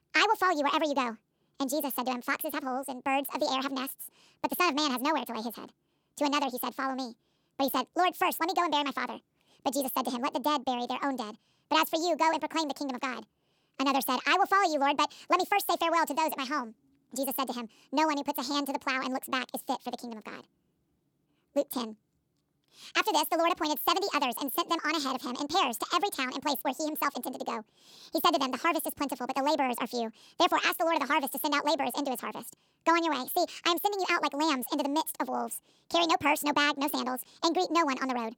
I will follow you wherever you go. And Jesus said to him, Foxes have holes and birds of the air have nests, but the Son of Man has nowhere to lay his head. To another he said, Follow me. But he said, Lord, first let me go and bury my Father. But Jesus said to him, Let the dead bury their own dead. But as for you, go and proclaim the kingdom of God. Another said, I will follow you, Lord, but let me first say farewell to those at my home. Jesus said to him, No one who puts a hand to the plow and looks back is fit for the kingdom of God. Luke 10. After this, the Lord appointed 70 others and sent them on ahead of him in pairs to every town and place where he himself intended to go. He said to them, The harvest is plentiful, but the laborers are few. Therefore, ask the Lord of the harvest to send out laborers into his harvest. Go on your way. See, I am sending you out like lambs into the midst of wolves. Carry no purse, no bag, no sandals, and greet no one on the road.